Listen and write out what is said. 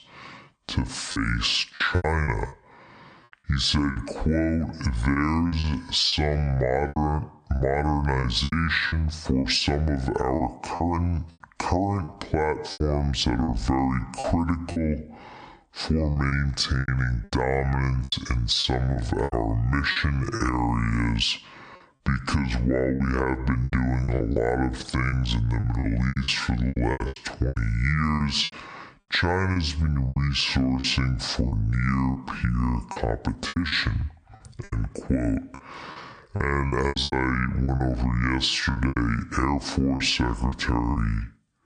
to face China. He said, quote, there's some modern modernization for some of our current current platforms that are very critical for maintaining dominance in some of our mission areas. Because while we have been doing a lot of things in the Middle East for the last 20 years, China's been resourcing for near-peer competition, end quote. And as I went over yesterday, Air Force Secretary